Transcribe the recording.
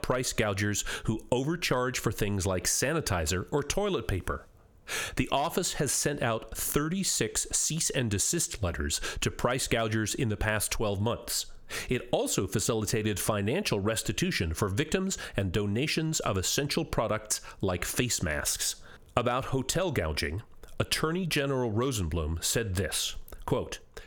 price gougers who overcharge for things like sanitizer or toilet paper. The office has sent out thirty six cease and desist letters to price gougers in the past twelve months. It also facilitated financial restitution for victims and donations of essential products like face masks. About hotel gouging, Attorney General Rosenblum said this, quote,